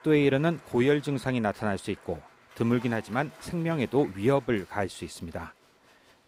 40도에 이르는 고열 증상이 나타날 수 있고 드물긴 하지만 생명에도 위협을 가할 수 있습니다.